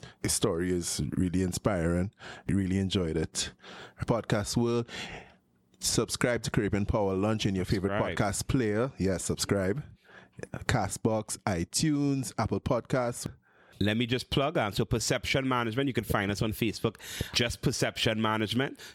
The story is really inspiring. I really enjoyed it. Podcast will. Subscribe to Creepin' Power. Launch in your favorite subscribe. podcast player. Yes, subscribe. CastBox, iTunes, Apple Podcasts, let me just plug on. So, Perception Management, you can find us on Facebook, just Perception Management.